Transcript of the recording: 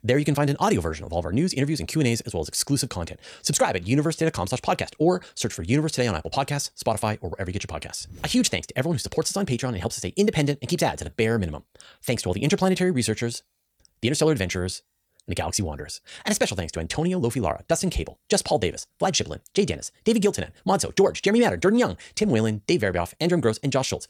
There you can find an audio version of all of our news, interviews, and Q&As, as well as exclusive content. Subscribe at universetoday.com podcast, or search for Universe Today on Apple Podcasts, Spotify, or wherever you get your podcasts. A huge thanks to everyone who supports us on Patreon and helps us stay independent and keeps ads at a bare minimum. Thanks to all the interplanetary researchers, the interstellar adventurers, and the galaxy wanderers. And a special thanks to Antonio Lofi Lara, Dustin Cable, Jess Paul Davis, Vlad Shiplin, Jay Dennis, David Giltonen, Modso, George, Jeremy Matter, Jordan Young, Tim Whalen, Dave Verbeoff, Andrew M. Gross, and Josh Schultz